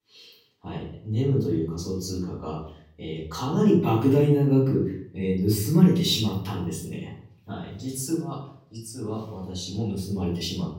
、は、ム、い、という仮想通貨が、えー、かなり莫大な額、えー、盗まれてしまったんですね、はい。実は、実は私も盗まれてしまっ